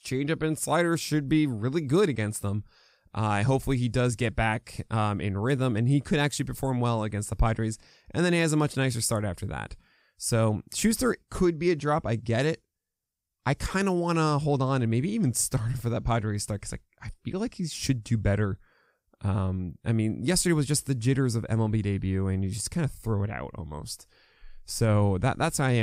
changeup and slider should be really good against them. Uh, hopefully, he does get back um, in rhythm and he could actually perform well against the Padres. And then he has a much nicer start after that. So, Schuster could be a drop. I get it. I kind of want to hold on and maybe even start for that Padres start because I, I feel like he should do better. Um, I mean, yesterday was just the jitters of MLB debut and you just kind of throw it out almost. So that, that's how I